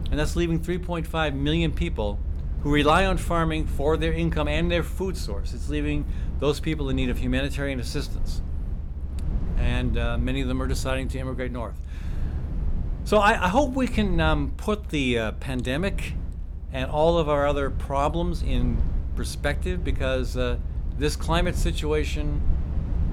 and that's leaving 3.5 million people who rely on farming for their income and their food source. It's leaving those people in need of humanitarian assistance. And uh, many of them are deciding to immigrate north. So I, I hope we can um, put the uh, pandemic and all of our other problems in perspective because uh, this climate situation